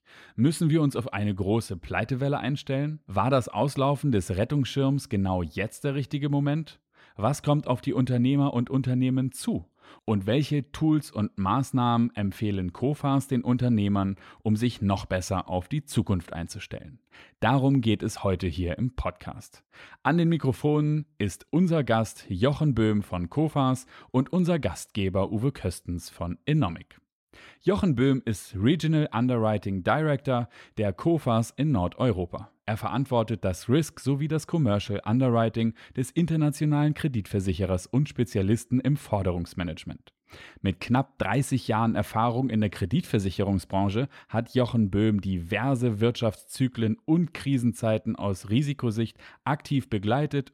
Müssen wir uns auf eine große Pleitewelle einstellen? War das Auslaufen des Rettungsschirms genau jetzt der richtige Moment? Was kommt auf die Unternehmer und Unternehmen zu? Und welche Tools und Maßnahmen empfehlen Kofas den Unternehmern, um sich noch besser auf die Zukunft einzustellen? Darum geht es heute hier im Podcast. An den Mikrofonen ist unser Gast Jochen Böhm von Kofas und unser Gastgeber Uwe Köstens von Enomic. Jochen Böhm ist Regional Underwriting Director der COFAS in Nordeuropa. Er verantwortet das Risk sowie das Commercial Underwriting des internationalen Kreditversicherers und Spezialisten im Forderungsmanagement. Mit knapp 30 Jahren Erfahrung in der Kreditversicherungsbranche hat Jochen Böhm diverse Wirtschaftszyklen und Krisenzeiten aus Risikosicht aktiv begleitet